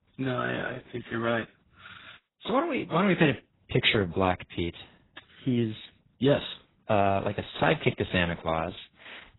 No, I, I think you're right. So why don't we why do we paint a picture of Black Pete? He's yes, uh, like a sidekick to Santa Claus,